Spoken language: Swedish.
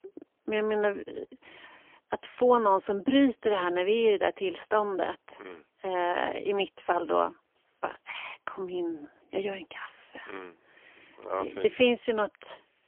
Men jag menar, att få någon som bryter det här, när vi är i det där tillståndet, mm. I mitt fall då, bara, äh, kom in, jag gör en kaffe. Mm. Ja, det, det finns ju något,